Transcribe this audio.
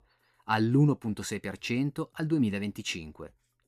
all'1.6% al 2025.